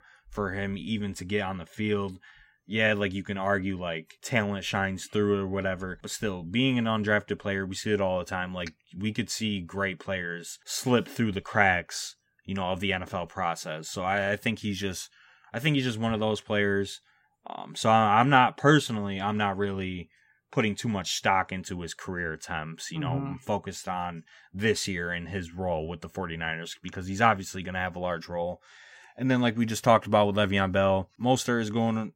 for him even to get on the field yeah like you can argue like talent shines through or whatever but still being an undrafted player we see it all the time like we could see great players slip through the cracks you know of the nfl process so i, I think he's just i think he's just one of those players um, so I, i'm not personally i'm not really putting too much stock into his career attempts you mm-hmm. know I'm focused on this year and his role with the 49ers because he's obviously going to have a large role and then like we just talked about with Le'Veon bell moster is going